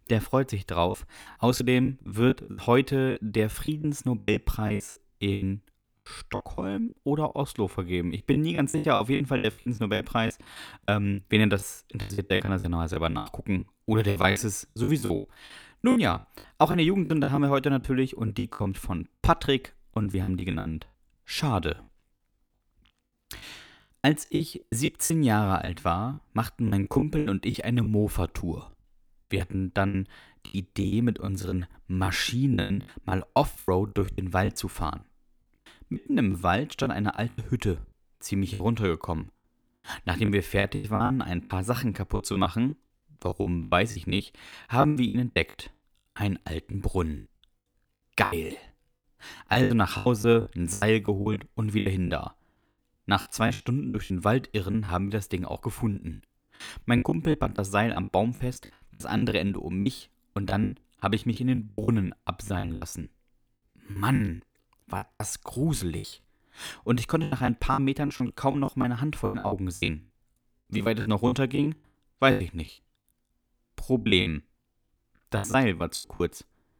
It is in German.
der freut sich drauf. Außerdem wird heute der Friedensnobelpreis in Stockholm oder Oslo vergeben. Ich bin nie ganz sicher, auf jeden Fall der Friedensnobelpreis. Ähm, wen ihr das interessiert, der kann das ja nochmal selber nachgucken. Oder der weiß es sowieso. Nun ja, auch eine Jugendsünde haben wir heute natürlich und die kommt von Patrick. Und wir haben die genannt. Schade. Als ich 17 Jahre alt war, machten mein Kumpel und ich eine Mofa-Tour. Wir hatten dann die Idee, mit unseren Maschinen mal Offroad durch den Wald zu fahren. Mitten im Wald stand eine alte Hütte, ziemlich heruntergekommen. Nachdem wir fertig waren, ein paar Sachen kaputt zu machen, warum weiß ich nicht, haben wir ihn entdeckt. Einen alten Brunnen. Geil. Also nach Hause, ein Seil geholt und wieder hin da. Nach zwei Stunden durch den Waldirren haben wir das Ding auch gefunden. Mein Kumpel band das Seil am Baum fest, das andere Ende um mich und dann habe ich mich in den Brunnen abseilen lassen. Mann, war das gruselig! Und ich konnte nach ein paar Metern schon kaum noch meine Hand vor den Augen sehen. Wie weit es noch runterging, weiß ich nicht. Problem: Das Seil war zu kurz.